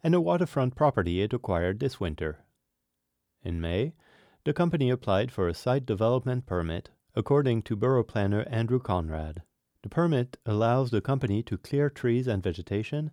and a waterfront property it acquired this winter. In May, the company applied for a site development permit. According to borough planner Andrew Conrad, the permit allows the company to clear trees and vegetation